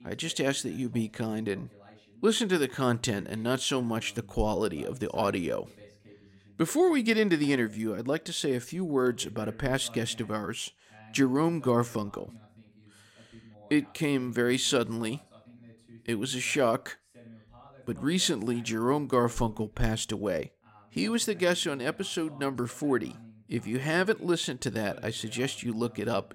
I just ask that you be kind and listen to the content and not so much the quality of the audio. Before we get into the interview, I'd like to say a few words about a past guest of ours, Jerome Garfunkel. It came very suddenly. It was a shock. But recently, Jerome Garfunkel passed away. He was the guest on episode number 40. If you haven't listened to that, I suggest you look it up.